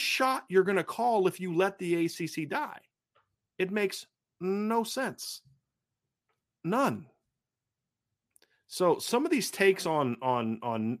shot you're going to call if you let the ACC die? It makes no sense, none. So some of these takes on on on